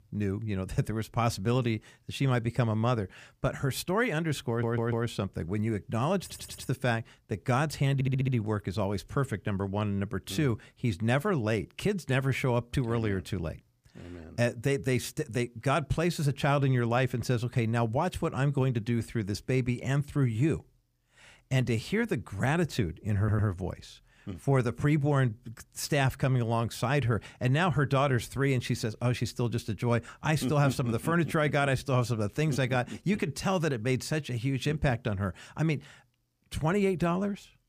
knew, you know, that there was a possibility that she might become a mother. But her story underscores something. When you acknowledge the fact that God's handiwork is always perfect, number one and number two, yeah. he's never late. Kids never show up too early or too late. Uh, they, they, st- they. God places a child in your life and says, "Okay, now watch what I'm going to do through this baby and through you." And to hear the gratitude in her voice hmm. for the preborn staff coming alongside her, and now her daughter's three, and she says, "Oh, she's still just a joy. I still have some of the furniture I got. I still have some of the things I got." You could tell that it made such a huge impact on her. I mean, twenty eight dollars.